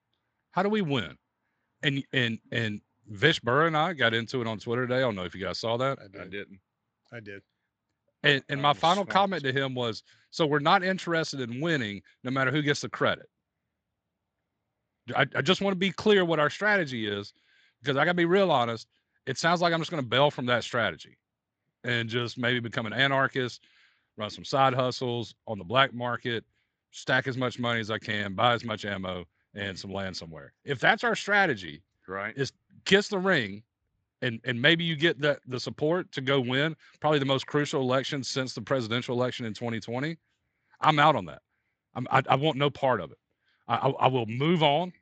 How do we win? And and and Vish Burr and I got into it on Twitter today. I don't know if you guys saw that. I, did. I didn't. I did. And and I my final swam. comment to him was so we're not interested in winning no matter who gets the credit. I, I just want to be clear what our strategy is, because I gotta be real honest. It sounds like I'm just gonna bail from that strategy, and just maybe become an anarchist, run some side hustles on the black market, stack as much money as I can, buy as much ammo and some land somewhere. If that's our strategy, right, is kiss the ring, and and maybe you get that, the support to go win probably the most crucial election since the presidential election in 2020. I'm out on that. I'm, I I want no part of it. I, I will move on.